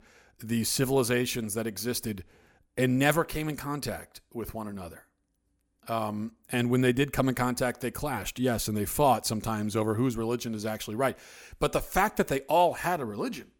these civilizations that existed and never came in contact with one another. Um, and when they did come in contact, they clashed. Yes, and they fought sometimes over whose religion is actually right. But the fact that they all had a religion,